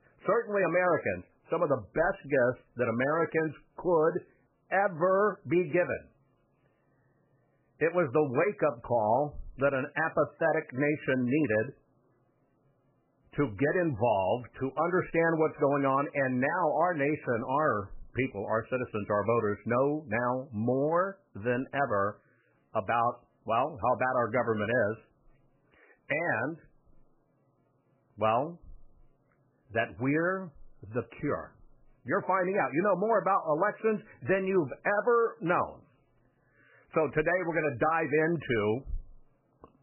certainly Americans, some of the best gifts that Americans could. Ever be given. It was the wake up call that an apathetic nation needed to get involved, to understand what's going on. And now our nation, our people, our citizens, our voters know now more than ever about, well, how bad our government is, and, well, that we're the cure. You're finding out. You know more about elections than you've ever known. So, today we're going to dive into